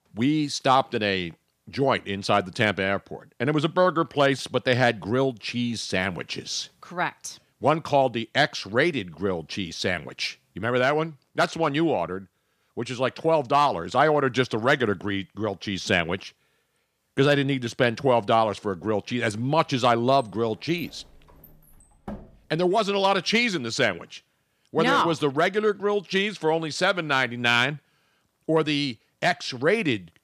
we stopped at a Joint inside the Tampa airport. And it was a burger place, but they had grilled cheese sandwiches. Correct. One called the X rated grilled cheese sandwich. You remember that one? That's the one you ordered, which is like $12. I ordered just a regular gr- grilled cheese sandwich because I didn't need to spend $12 for a grilled cheese as much as I love grilled cheese. And there wasn't a lot of cheese in the sandwich. Whether no. it was the regular grilled cheese for only $7.99 or the X rated